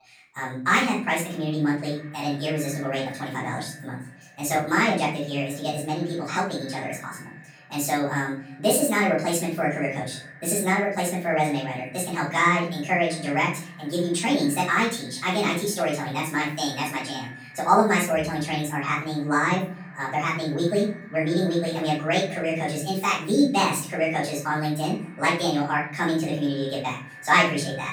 um I have priced the community monthly at an irresistible rate of twenty five dollars a month. And so my objective here is to get as many people helping each other as possible. And so um this is not a replacement for a career coach. This is not a replacement for a resume writer. This can help guide, encourage, direct, and give you trainings that I teach. Again, I teach storytelling. That's my thing, that's my jam. So all of my storytelling trainings are happening live, uh, they're happening weekly. We're meeting weekly, and we have great career coaches. In fact, the best career coaches on LinkedIn, like Daniel, are coming to the community to give back. So I appreciate that.